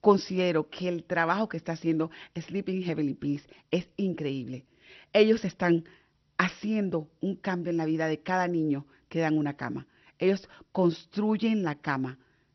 considero que el trabajo que está haciendo Sleeping Heavenly Peace es increíble. Ellos están haciendo un cambio en la vida de cada niño que dan una cama. Ellos construyen la cama